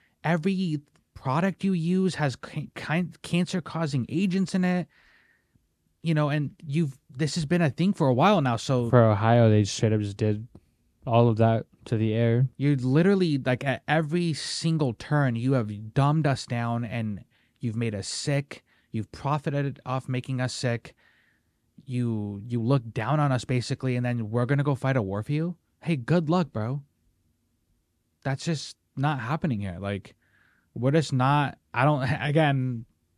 Every product you use has can- can- cancer-causing agents in it. You know, and you've... This has been a thing for a while now, so... For Ohio, they straight up just did all of that to the air. You literally, like, at every single turn, you have dumbed us down and... You've made us sick. You've profited off making us sick. You you look down on us basically and then we're gonna go fight a war for you. Hey, good luck, bro. That's just not happening here. Like, we're just not I don't again.